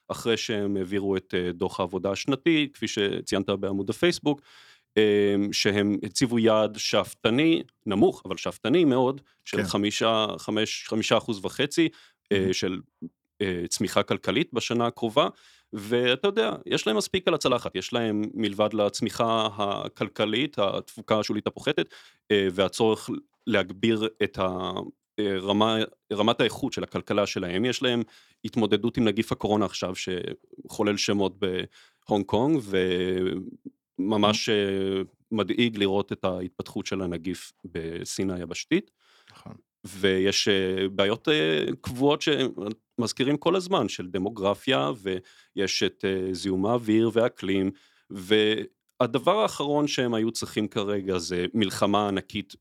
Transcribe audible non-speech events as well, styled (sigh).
אחרי שהם העבירו את דוח העבודה השנתי, כפי שציינת בעמוד הפייסבוק, שהם הציבו יעד שאפתני, נמוך, אבל שאפתני מאוד, של כן. חמישה, חמש, חמישה אחוז 5.5, mm-hmm. של... צמיחה כלכלית בשנה הקרובה ואתה יודע יש להם מספיק על הצלחת יש להם מלבד לצמיחה הכלכלית התפוקה השולית הפוחתת והצורך להגביר את הרמת האיכות של הכלכלה שלהם יש להם התמודדות עם נגיף הקורונה עכשיו שחולל שמות בהונג קונג וממש (אח) מדאיג לראות את ההתפתחות של הנגיף בסינה היבשתית ויש בעיות קבועות שמזכירים כל הזמן של דמוגרפיה ויש את זיהום האוויר ואקלים והדבר האחרון שהם היו צריכים כרגע זה מלחמה ענקית